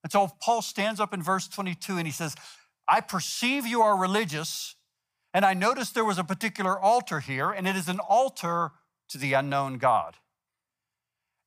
And so Paul stands up in verse 22 and he says, "I perceive you are religious, and I noticed there was a particular altar here, and it is an altar to the unknown god."